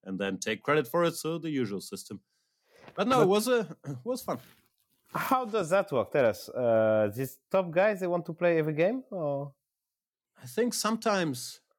and then take credit for it. So the usual system, but no, but, it, was a, it was fun. How does that work? Tell us, uh, these top guys they want to play every game, or I think sometimes